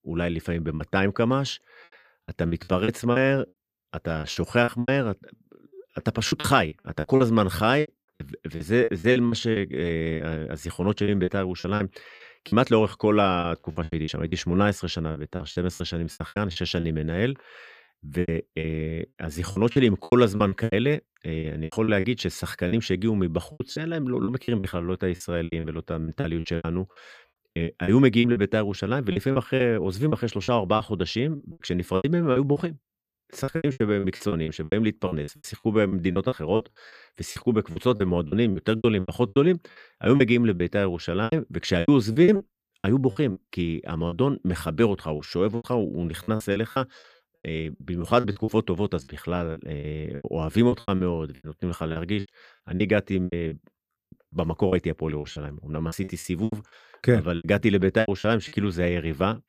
אולי לפעמים במאתיים קמ"ש, אתה מתפרץ מהר, אתה שוכח מהר, אתה, אתה פשוט חי, אתה כל הזמן חי, וזה מה שהזיכרונות שלי מביתר ירושלים, כמעט לאורך כל התקופה שהייתי שם, הייתי 18 שנה בביתר, 12 שנים שחקן, 6 שנים מנהל, והזיכרונות שלי הם כל הזמן כאלה, אני יכול להגיד ששחקנים שהגיעו מבחוץ, שאין להם, לא, לא מכירים בכלל לא את הישראלים ולא את המנטליות שלנו, היו מגיעים לביתר ירושלים, ולפעמים עוזבים אחרי שלושה-ארבעה חודשים, וכשנפרדים מהם, הם היו בוכים. שחקנים מקצוענים שבאים להתפרנס, ושיחקו במדינות אחרות, ושיחקו בקבוצות ומועדונים יותר גדולים, פחות גדולים, היו מגיעים לביתר ירושלים, וכשהיו עוזבים, היו בוכים, כי המועדון מחבר אותך, הוא שואב אותך, הוא, הוא נכנס אליך, במיוחד בתקופות טובות, אז בכלל, אוהבים אותך מאוד, ונותנים לך להרגיש. אני הגעתי, במקור הייתי הפועל ירושלים, אמנם ע כן. אבל הגעתי לביתר ירושלים שכאילו זה היה יריבה,